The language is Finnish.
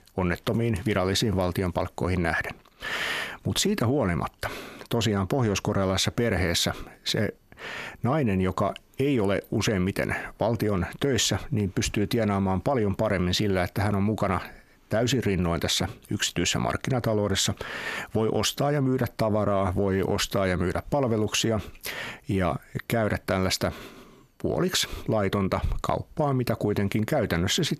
onnettomiin virallisiin valtionpalkkoihin nähden. Mutta siitä huolimatta, tosiaan pohjois perheessä se nainen, joka ei ole useimmiten valtion töissä, niin pystyy tienaamaan paljon paremmin sillä, että hän on mukana Täysin rinnoin tässä yksityisessä markkinataloudessa voi ostaa ja myydä tavaraa, voi ostaa ja myydä palveluksia ja käydä tällaista puoliksi laitonta kauppaa, mitä kuitenkin käytännössä